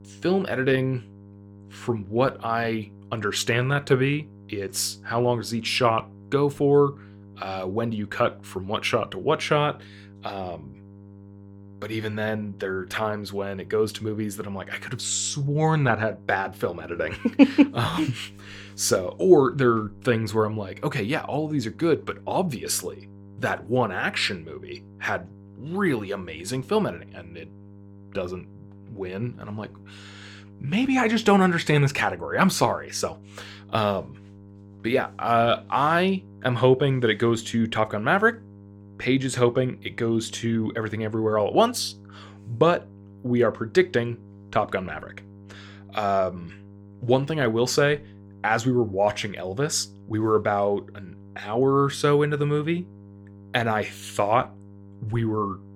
film editing from what i understand that to be it's how long does each shot go for uh when do you cut from what shot to what shot um but even then there are times when it goes to movies that i'm like i could have sworn that had bad film editing um, so or there're things where i'm like okay yeah all of these are good but obviously that one action movie had really amazing film editing and it doesn't Win and I'm like, maybe I just don't understand this category. I'm sorry. So, um, but yeah, uh, I am hoping that it goes to Top Gun Maverick. Paige is hoping it goes to Everything Everywhere all at once, but we are predicting Top Gun Maverick. Um, one thing I will say as we were watching Elvis, we were about an hour or so into the movie, and I thought we were